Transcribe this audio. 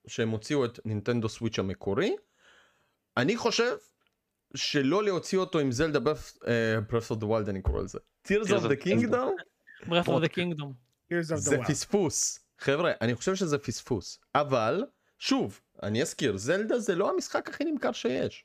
שהם הוציאו את נינטנדו סוויץ' המקורי. אני חושב שלא להוציא אותו עם זלדה בפרופסור דוואלד uh, אני קורא לזה. זה פספוס חברה אני חושב שזה פספוס אבל שוב אני אזכיר זלדה זה לא המשחק הכי נמכר שיש.